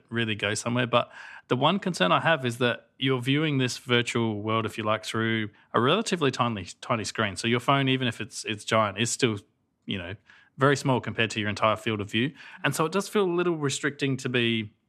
really goes somewhere. but the one concern I have is that you're viewing this virtual world if you like through a relatively tiny tiny screen, so your phone, even if it's it's giant, is still you know very small compared to your entire field of view, and so it does feel a little restricting to be